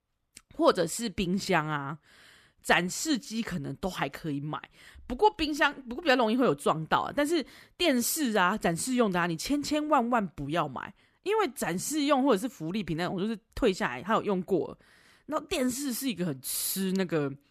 ，或者是冰箱啊。展示机可能都还可以买，不过冰箱不过比较容易会有撞到、啊，但是电视啊展示用的啊，你千千万万不要买，因为展示用或者是福利品那种，就是退下来，他有用过了。然后电视是一个很吃那个